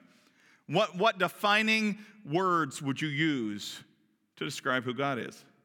What, what defining words would you use to describe who God is?